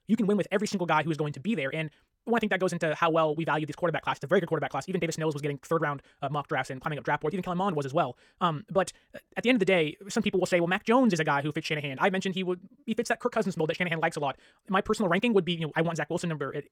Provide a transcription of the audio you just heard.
you can win with every single guy who is going to be there. And one, I think, that goes into how well we valued this quarterback class. It's a very good quarterback class. Even Davis Mills was getting third round uh, mock drafts and climbing up draft boards. Even Kellen Mond was as well. Um, but. At the end of the day, some people will say, "Well, Mac Jones is a guy who fits Shanahan." I mentioned he would he fits that Kirk Cousins mold that Shanahan likes a lot. My personal ranking would be, you know, I want Zach Wilson number